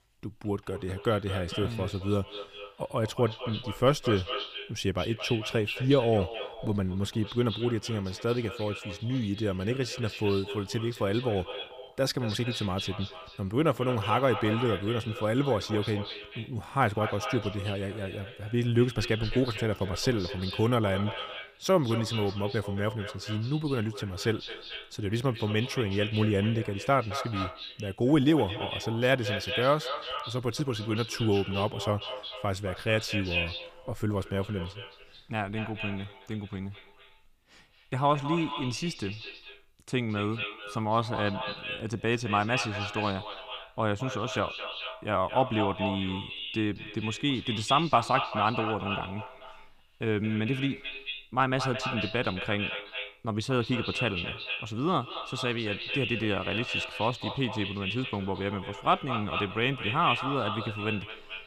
du burde gøre det her, gør det her i stedet mm. for osv. og så videre. Og, og jeg tror, at de første, nu siger jeg bare et, to, tre, fire år, hvor man måske begynder at bruge de her ting, og man stadigvæk er forholdsvis ny i det, og man ikke rigtig har fået få det til at vi ikke for alvor, der skal man måske lytte så meget til den. Når man begynder at få nogle hakker i bæltet, og begynder sådan for alvor at sige, okay, nu, nu har jeg sgu ret godt, godt styr på det her, jeg, jeg, jeg, jeg lykkes med at skabe nogle gode resultater for mig selv, eller for mine kunder eller andet, så er man begyndt ligesom at åbne op med at få en mavefornemmelse og sige, nu begynder jeg at lytte til mig selv. Så det er ligesom at få mentoring i alt muligt andet, det i starten, skal vi være gode elever, og, og, så lære det, som der skal gøres, og så på et tidspunkt skal vi begynde at ture at åbne op, og så faktisk være kreative og, og følge vores mavefornemmelse. Ja, det er en god pointe. Det er en god pointe. Jeg har også lige en sidste ting med, som også er, er tilbage til mig masses historie, og jeg synes også, jeg, jeg oplever den i, det, det, måske, det er det samme bare sagt med andre ord nogle gange, øh, men det er fordi, mig masser havde tit en debat omkring, når vi sad og kiggede på tallene, og så videre, så sagde vi, at det her er det, der er realistisk for os lige pt. på nuværende tidspunkt, hvor vi er med vores forretning, og det brand, vi har, og så videre, at vi kan forvente,